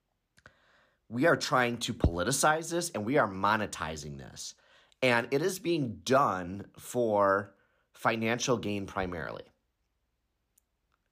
we are trying to politicize this and we are monetizing this. And it is being done for financial gain primarily